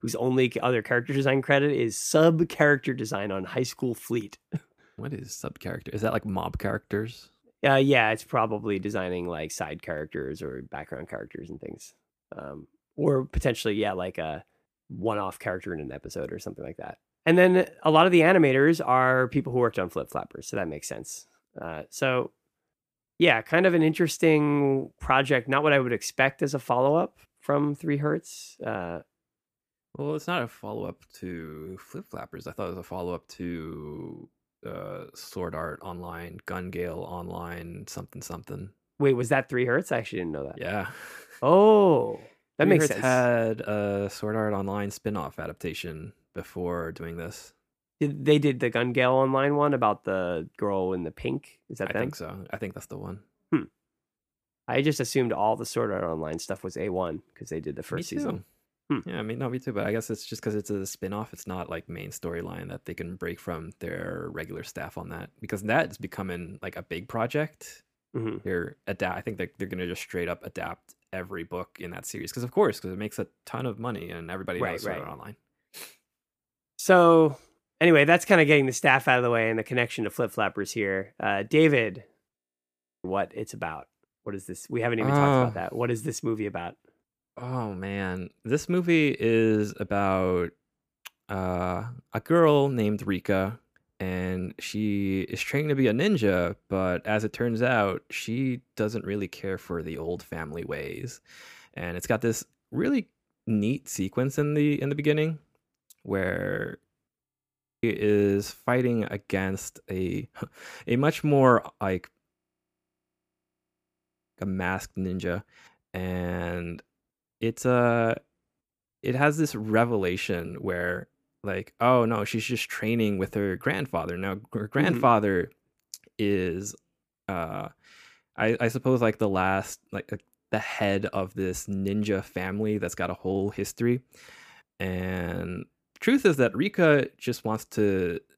only other character design credit is sub character design on High School Fleet. what is sub character? Is that like mob characters? Uh, yeah, it's probably designing like side characters or background characters and things. Um, or potentially, yeah, like a one off character in an episode or something like that. And then a lot of the animators are people who worked on Flip Flappers. So that makes sense. Uh, so, yeah, kind of an interesting project. Not what I would expect as a follow up from Three Hertz. Uh, well, it's not a follow up to Flip Flappers. I thought it was a follow up to. Uh, sword art online gun gale online something something wait was that three hertz i actually didn't know that yeah oh that makes hertz sense had a sword art online spinoff adaptation before doing this did they did the gun gale online one about the girl in the pink is that i the think thing? so i think that's the one hmm. i just assumed all the sword art online stuff was a1 because they did the first season Hmm. Yeah, I mean, not me too, but I guess it's just because it's a spin off, it's not like main storyline that they can break from their regular staff on that because that's becoming like a big project. Mm-hmm. You're adapt, I think, they're, they're gonna just straight up adapt every book in that series because, of course, because it makes a ton of money and everybody right, knows right. About it online. So, anyway, that's kind of getting the staff out of the way and the connection to Flip Flappers here. Uh, David, what it's about. What is this? We haven't even uh, talked about that. What is this movie about? Oh man, this movie is about uh, a girl named Rika, and she is training to be a ninja. But as it turns out, she doesn't really care for the old family ways, and it's got this really neat sequence in the in the beginning where is fighting against a a much more like like a masked ninja, and. It's a. Uh, it has this revelation where, like, oh no, she's just training with her grandfather. Now her mm-hmm. grandfather is, uh, I, I suppose like the last, like a, the head of this ninja family that's got a whole history. And truth is that Rika just wants to